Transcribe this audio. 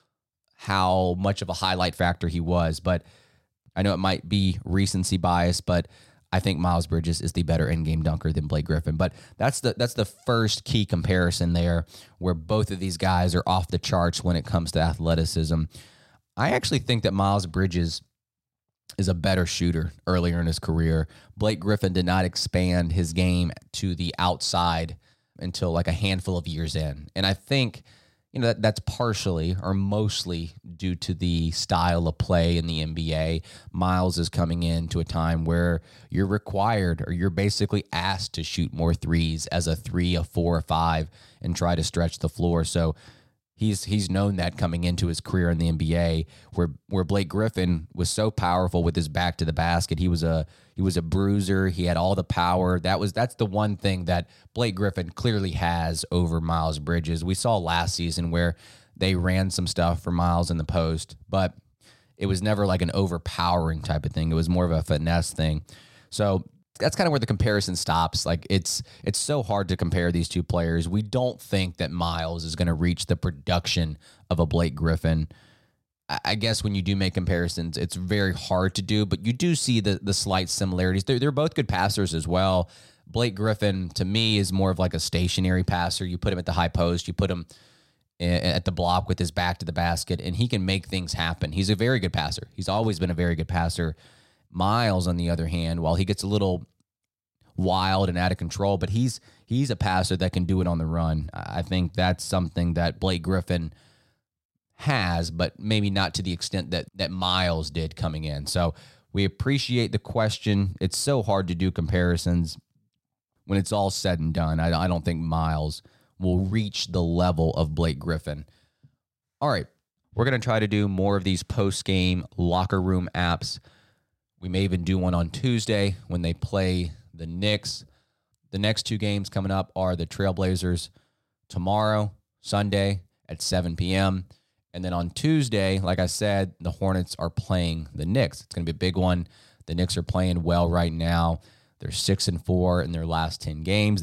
how much of a highlight factor he was, but I know it might be recency bias, but. I think Miles Bridges is the better in-game dunker than Blake Griffin, but that's the that's the first key comparison there where both of these guys are off the charts when it comes to athleticism. I actually think that Miles Bridges is a better shooter earlier in his career. Blake Griffin did not expand his game to the outside until like a handful of years in. And I think that you know, that's partially or mostly due to the style of play in the NBA. Miles is coming in to a time where you're required or you're basically asked to shoot more threes as a three, a four, a five, and try to stretch the floor. So He's, he's known that coming into his career in the NBA where where Blake Griffin was so powerful with his back to the basket he was a he was a bruiser he had all the power that was that's the one thing that Blake Griffin clearly has over Miles Bridges we saw last season where they ran some stuff for miles in the post but it was never like an overpowering type of thing it was more of a finesse thing so that's kind of where the comparison stops like it's it's so hard to compare these two players we don't think that miles is going to reach the production of a blake griffin i guess when you do make comparisons it's very hard to do but you do see the the slight similarities they're, they're both good passers as well blake griffin to me is more of like a stationary passer you put him at the high post you put him at the block with his back to the basket and he can make things happen he's a very good passer he's always been a very good passer Miles, on the other hand, while he gets a little wild and out of control, but he's he's a passer that can do it on the run. I think that's something that Blake Griffin has, but maybe not to the extent that that Miles did coming in. So we appreciate the question. It's so hard to do comparisons when it's all said and done. I, I don't think Miles will reach the level of Blake Griffin. All right, we're going to try to do more of these post game locker room apps. We may even do one on Tuesday when they play the Knicks. The next two games coming up are the Trailblazers tomorrow, Sunday at 7 p.m. And then on Tuesday, like I said, the Hornets are playing the Knicks. It's going to be a big one. The Knicks are playing well right now. They're six and four in their last 10 games.